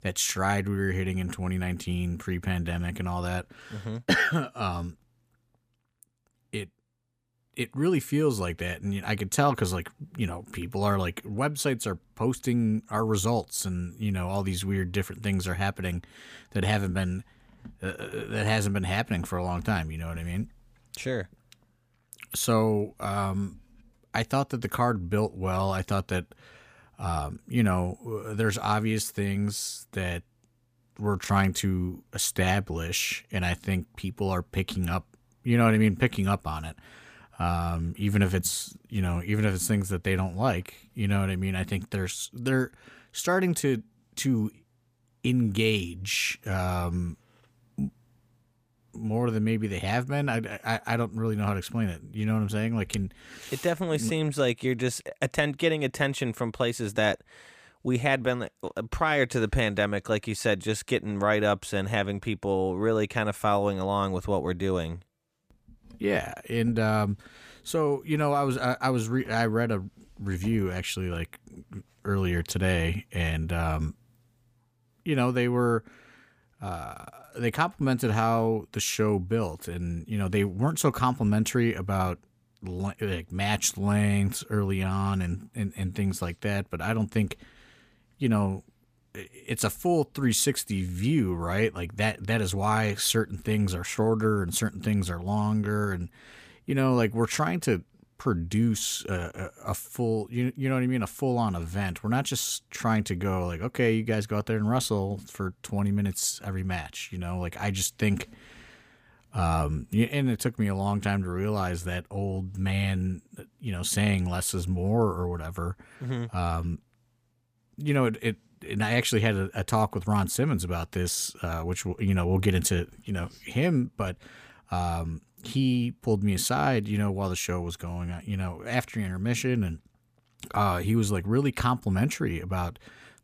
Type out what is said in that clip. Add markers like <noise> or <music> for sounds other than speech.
stride we were hitting in 2019 pre-pandemic and all that mm-hmm. <laughs> um, it it really feels like that and you know, i could tell cuz like you know people are like websites are posting our results and you know all these weird different things are happening that haven't been uh, that hasn't been happening for a long time. You know what I mean? Sure. So, um, I thought that the card built well. I thought that, um, you know, there's obvious things that we're trying to establish. And I think people are picking up, you know what I mean? Picking up on it. Um, even if it's, you know, even if it's things that they don't like, you know what I mean? I think there's, they're starting to, to engage, um, more than maybe they have been. I, I, I don't really know how to explain it. You know what I'm saying? Like, in, it definitely seems like you're just attend, getting attention from places that we had been like, prior to the pandemic. Like you said, just getting write ups and having people really kind of following along with what we're doing. Yeah, and um, so you know, I was I, I was re- I read a review actually like earlier today, and um, you know they were. Uh, they complimented how the show built, and you know, they weren't so complimentary about le- like match lengths early on and, and, and things like that. But I don't think you know, it's a full 360 view, right? Like, that—that that is why certain things are shorter and certain things are longer, and you know, like, we're trying to produce a, a, a full you, you know what i mean a full-on event we're not just trying to go like okay you guys go out there and wrestle for 20 minutes every match you know like i just think um and it took me a long time to realize that old man you know saying less is more or whatever mm-hmm. um you know it, it and i actually had a, a talk with ron simmons about this uh which you know we'll get into you know him but um he pulled me aside, you know, while the show was going on, you know, after intermission, and uh, he was like really complimentary about